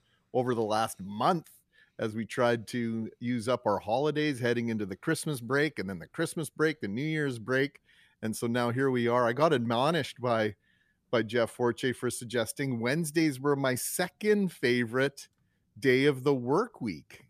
over the last month as we tried to use up our holidays heading into the christmas break and then the christmas break the new year's break and so now here we are i got admonished by by jeff forche for suggesting wednesdays were my second favorite day of the work week